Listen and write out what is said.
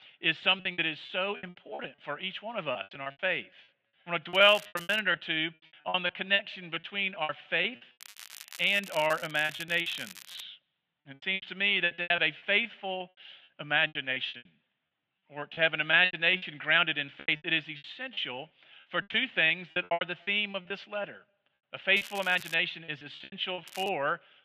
is something that is so important for each one of us in our faith. I want to dwell for a minute or two on the connection between our faith and our imaginations. And it seems to me that to have a faithful imagination or to have an imagination grounded in faith, it is essential. For two things that are the theme of this letter, a faithful imagination is essential for